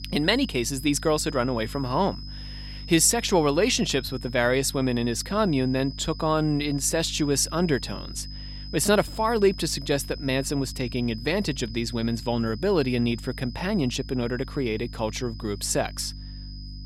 In many cases, these girls had run away from home. His sexual relationships with the various women in his commune then took on incestuous undertones. It's not a far leap to suggest that Manson was taking advantage of these women's vulnerability and need for companionship in order to create a culture of group sex.